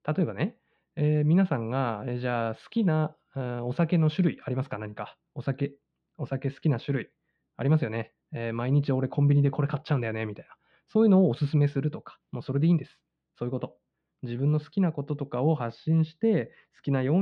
例えばね、皆さんが、じゃあ、好きなお酒の種類ありますか何か。お酒、お酒好きな種類ありますよね。毎日俺コンビニでこれ買っちゃうんだよねみたいな。そういうのをおすすめするとか、もうそれでいいんです。そういうこと。自分の好きなこととかを発信して、好きなよう